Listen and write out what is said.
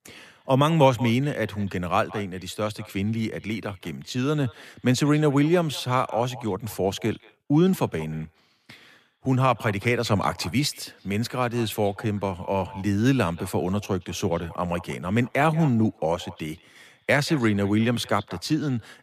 Og mange må også mene, at hun generelt er en af de største kvindelige atleter gennem tiderne. Men Serena Williams har også gjort en forskel uden for banen. Hun har prædikater som aktivist, menneskerettighedsforkæmper og ledelampe for undertrykte sorte amerikanere. Men er hun nu også det? Er Serena Williams skabt af tiden,